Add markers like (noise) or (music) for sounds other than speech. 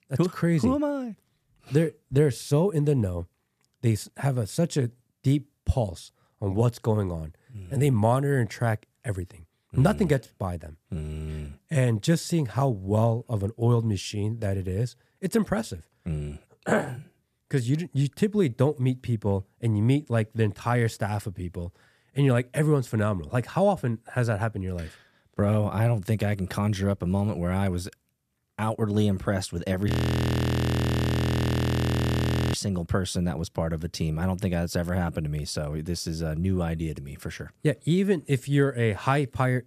who, crazy. Who am I? They're they're so in the know. They have a, such a deep pulse on what's going on, mm. and they monitor and track everything. Mm. Nothing gets by them. Mm. And just seeing how well of an oiled machine that it is, it's impressive. Because mm. (clears throat) you you typically don't meet people, and you meet like the entire staff of people and you're like everyone's phenomenal like how often has that happened in your life bro i don't think i can conjure up a moment where i was outwardly impressed with every single person that was part of a team i don't think that's ever happened to me so this is a new idea to me for sure yeah even if you're a high